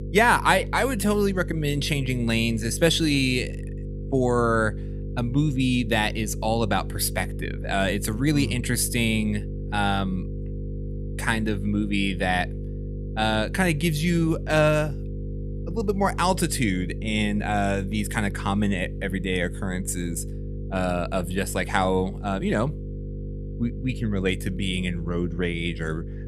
Yeah, I, I would totally recommend Changing Lanes, especially for. A movie that is all about perspective. Uh, it's a really mm. interesting um, kind of movie that uh, kind of gives you uh, a little bit more altitude in uh, these kind of common everyday occurrences uh, of just like how uh, you know we we can relate to being in road rage or